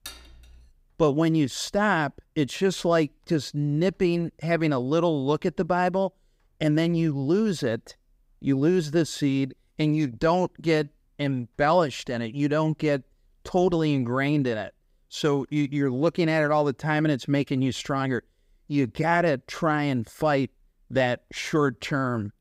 But when you stop, it's just like just nipping, having a little look at the Bible, and then you lose it. You lose the seed, and you don't get embellished in it. You don't get totally ingrained in it. So you, you're looking at it all the time, and it's making you stronger. You gotta try and fight that short-term